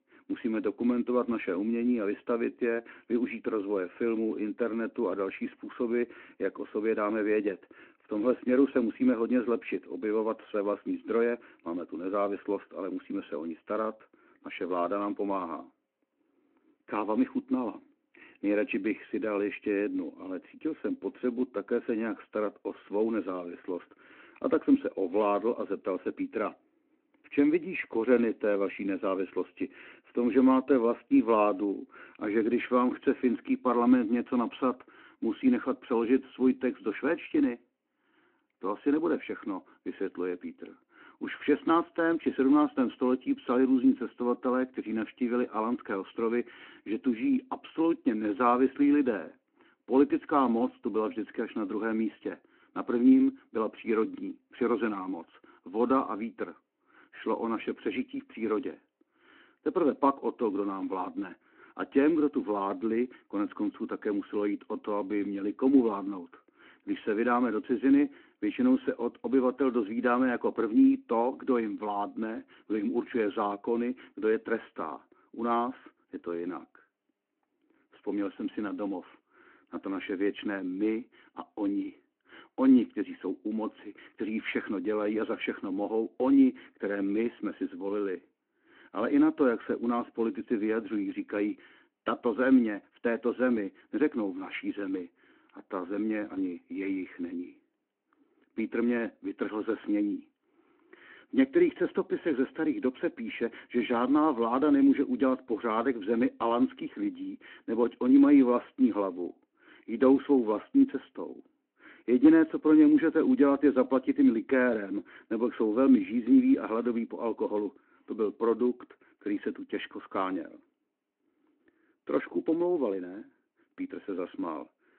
Musíme dokumentovat naše umění a vystavit je, využít rozvoje filmu, internetu a další způsoby, jak o sobě dáme vědět. V tomhle směru se musíme hodně zlepšit objevovat své vlastní zdroje, máme tu nezávislost, ale musíme se o ní starat. Naše vláda nám pomáhá. Káva mi chutnala. Nejradši bych si dal ještě jednu, ale cítil jsem potřebu také se nějak starat o svou nezávislost. A tak jsem se ovládl a zeptal se Pítra. V čem vidíš kořeny té vaší nezávislosti? V tom, že máte vlastní vládu a že když vám chce finský parlament něco napsat, musí nechat přeložit svůj text do švédštiny? To asi nebude všechno, vysvětluje Pítr. Už v 16. či 17. století psali různí cestovatelé, kteří navštívili Alanské ostrovy, že tu žijí absolutně nezávislí lidé. Politická moc tu byla vždycky až na druhém místě. Na prvním byla přírodní, přirozená moc voda a vítr. Šlo o naše přežití v přírodě. Teprve pak o to, kdo nám vládne. A těm, kdo tu vládli, konec konců také muselo jít o to, aby měli komu vládnout. Když se vydáme do ciziny, většinou se od obyvatel dozvídáme jako první to, kdo jim vládne, kdo jim určuje zákony, kdo je trestá. U nás je to jinak. Vzpomněl jsem si na domov, na to naše věčné my a oni. Oni, kteří jsou u moci, kteří všechno dělají a za všechno mohou, oni, které my jsme si zvolili. Ale i na to, jak se u nás politici vyjadřují, říkají: Tato země, v této zemi, neřeknou v naší zemi. A ta země ani jejich není. Pítr mě vytrhl ze snění. V některých cestopisech ze starých dob se píše, že žádná vláda nemůže udělat pořádek v zemi alanských lidí, neboť oni mají vlastní hlavu. Jdou svou vlastní cestou. Jediné, co pro ně můžete udělat, je zaplatit jim likérem, neboť jsou velmi žízniví a hladoví po alkoholu. To byl produkt, který se tu těžko skáněl. Trošku pomlouvali, ne? Pítr se zasmál.